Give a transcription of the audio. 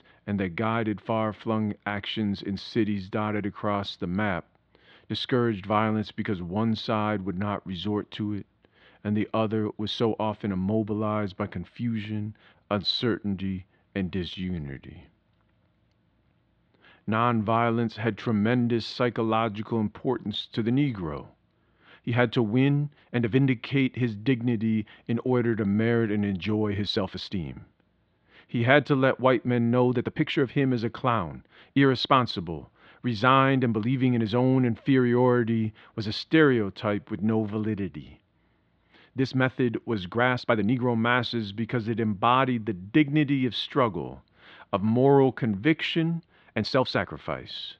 And that guided far flung actions in cities dotted across the map discouraged violence because one side would not resort to it and the other was so often immobilized by confusion, uncertainty, and disunity. Nonviolence had tremendous psychological importance to the Negro. He had to win and to vindicate his dignity in order to merit and enjoy his self esteem. He had to let white men know that the picture of him as a clown, irresponsible, resigned, and believing in his own inferiority was a stereotype with no validity. This method was grasped by the Negro masses because it embodied the dignity of struggle, of moral conviction, and self sacrifice.